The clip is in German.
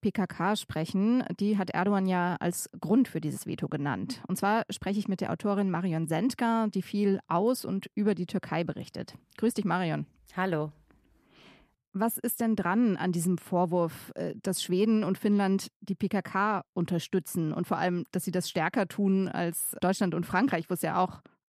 PKK sprechen, die hat Erdogan ja als Grund für dieses Veto genannt. Und zwar spreche ich mit der Autorin Marion Sentka, die viel aus und über die Türkei berichtet. Grüß dich Marion. Hallo. Was ist denn dran an diesem Vorwurf, dass Schweden und Finnland die PKK unterstützen und vor allem, dass sie das stärker tun als Deutschland und Frankreich, wo es ja auch